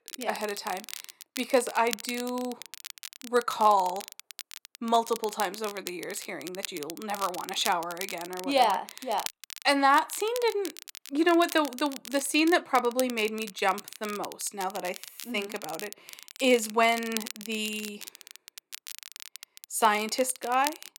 yeah. ahead of time, because I do recall multiple times over the years hearing that you'll never want to shower again or whatever. Yeah, yeah. And that scene didn't. You know what the the the scene that probably made me jump the most now that I think mm-hmm. about it is when the. Scientist guy